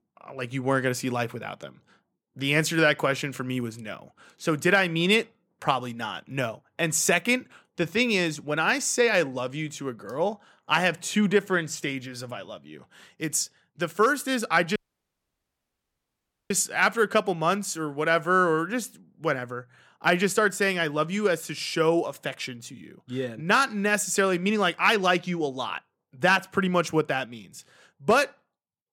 like you weren't going to see life without them the answer to that question for me was no so did i mean it probably not no and second the thing is when i say i love you to a girl i have two different stages of i love you it's the first is i just after a couple months or whatever or just whatever i just start saying i love you as to show affection to you yeah not necessarily meaning like i like you a lot that's pretty much what that means but